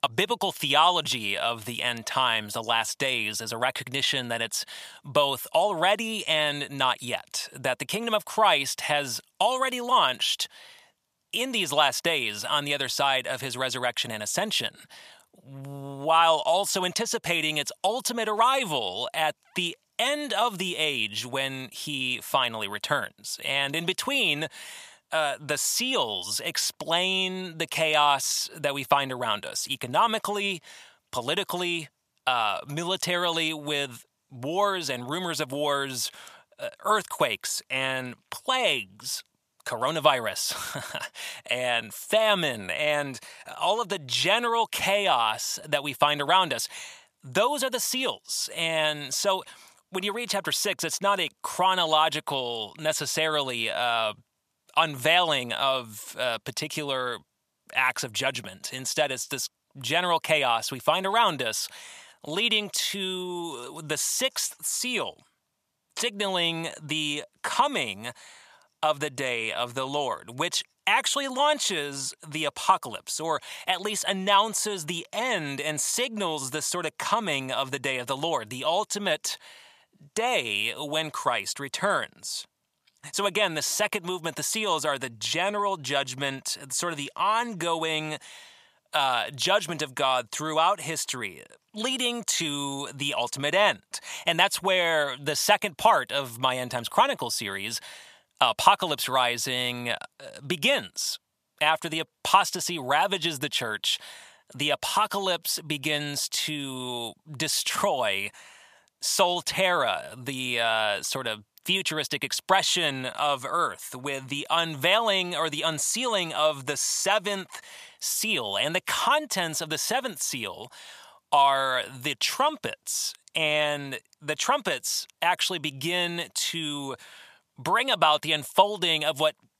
a biblical theology of the end times, the last days, is a recognition that it's both already and not yet, that the kingdom of Christ has already launched in these last days on the other side of his resurrection and ascension, while also anticipating its ultimate arrival at the end of the age when he finally returns. And in between uh, the seals explain the chaos that we find around us economically, politically, uh, militarily, with wars and rumors of wars, uh, earthquakes and plagues, coronavirus and famine, and all of the general chaos that we find around us. Those are the seals. And so when you read chapter six, it's not a chronological necessarily. Uh, Unveiling of uh, particular acts of judgment. Instead, it's this general chaos we find around us leading to the sixth seal signaling the coming of the day of the Lord, which actually launches the apocalypse or at least announces the end and signals the sort of coming of the day of the Lord, the ultimate day when Christ returns. So, again, the second movement, the seals, are the general judgment, sort of the ongoing uh, judgment of God throughout history, leading to the ultimate end. And that's where the second part of my End Times Chronicle series, Apocalypse Rising, begins. After the apostasy ravages the church, the apocalypse begins to destroy Solterra, the uh, sort of Futuristic expression of Earth with the unveiling or the unsealing of the seventh seal. And the contents of the seventh seal are the trumpets. And the trumpets actually begin to bring about the unfolding of what